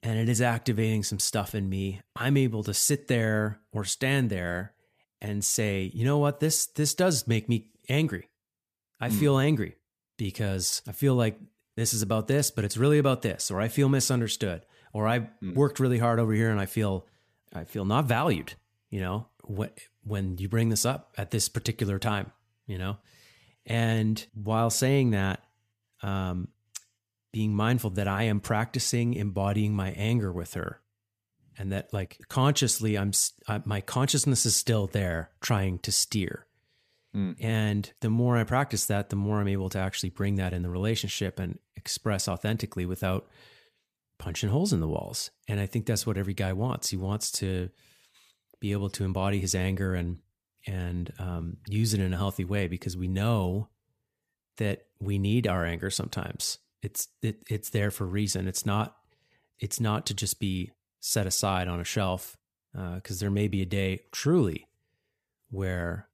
and it is activating some stuff in me i'm able to sit there or stand there and say, you know what, this, this does make me angry. I mm. feel angry because I feel like this is about this, but it's really about this, or I feel misunderstood, or I mm. worked really hard over here. And I feel, I feel not valued, you know, what, when you bring this up at this particular time, you know, and while saying that, um, being mindful that I am practicing embodying my anger with her and that like consciously i'm I, my consciousness is still there trying to steer. Mm. And the more i practice that the more i'm able to actually bring that in the relationship and express authentically without punching holes in the walls. And i think that's what every guy wants. He wants to be able to embody his anger and and um use it in a healthy way because we know that we need our anger sometimes. It's it, it's there for reason. It's not it's not to just be set aside on a shelf because uh, there may be a day truly where